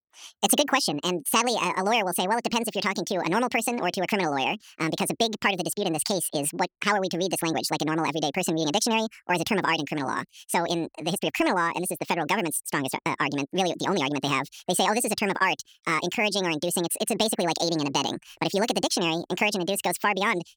It's a good question, and sadly, a lawyer will say, "Well, it depends if you're talking to a normal person or to a criminal lawyer." Um, because a big part of the dispute in this case is what: how are we to read this language? Like a normal everyday person reading a dictionary, or as a term of art in criminal law? So, in the history of criminal law, and this is the federal government's strongest uh, argument—really, the only argument they have—they say, "Oh, this is a term of art." Uh, encouraging or inducing—it's—it's it's basically like aiding and abetting. But if you look at the dictionary, encourage and induce goes far beyond,